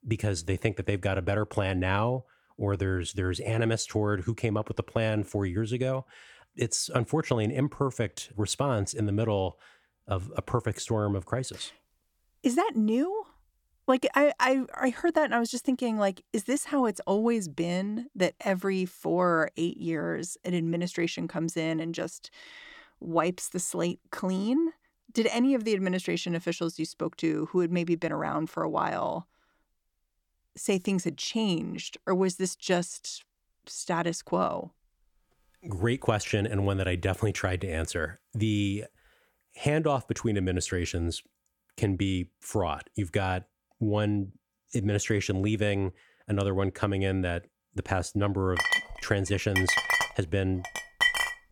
Because they think that they've got a better plan now, or there's there's animus toward who came up with the plan four years ago. It's unfortunately an imperfect response in the middle of a perfect storm of crisis. Is that new? Like I, I I heard that, and I was just thinking, like, is this how it's always been? That every four or eight years, an administration comes in and just wipes the slate clean. Did any of the administration officials you spoke to who had maybe been around for a while? Say things had changed, or was this just status quo? Great question, and one that I definitely tried to answer. The handoff between administrations can be fraught. You've got one administration leaving, another one coming in that the past number of transitions has been